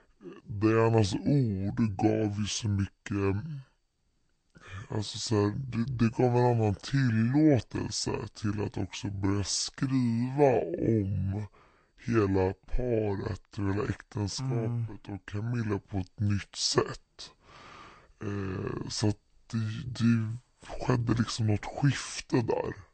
Dianas ord gav ju så mycket, alltså så här, det, det gav en annan tillåtelse till att också börja skriva om hela paret, hela äktenskapet mm. och Camilla på ett nytt sätt. Eh, så att det, det skedde liksom något skifte där,